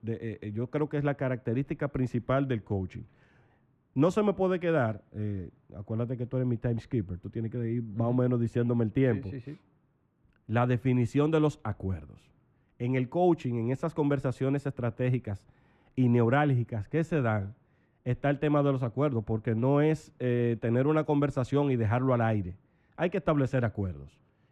de, eh, yo creo que es la característica principal del coaching. No se me puede quedar, eh, acuérdate que tú eres mi skipper, tú tienes que ir más o menos diciéndome el tiempo. Sí, sí, sí. La definición de los acuerdos. En el coaching, en esas conversaciones estratégicas y neurálgicas que se dan, está el tema de los acuerdos, porque no es eh, tener una conversación y dejarlo al aire. Hay que establecer acuerdos.